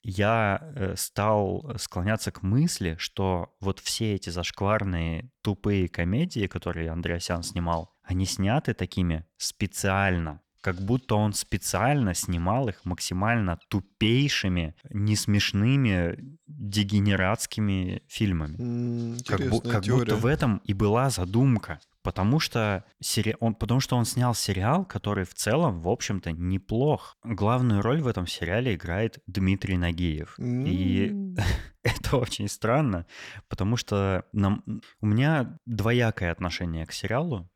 я стал склоняться к мысли, что вот все эти зашкварные тупые комедии, которые Андреасян снимал, они сняты такими специально, как будто он специально снимал их максимально тупейшими, несмешными, дегенератскими фильмами. Интересная как как будто в этом и была задумка. Потому что, сери... он... Потому что он снял сериал, который в целом, в общем-то, неплох. Главную роль в этом сериале играет Дмитрий Нагиев. Mm-hmm. И. Это очень странно, потому что нам, у меня двоякое отношение к сериалу